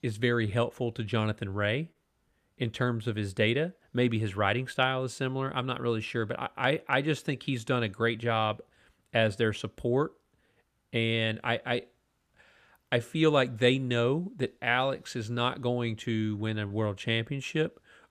is very helpful to Jonathan Ray in terms of his data. Maybe his writing style is similar. I'm not really sure, but I, I, I just think he's done a great job as their support. And I I I feel like they know that Alex is not going to win a world championship,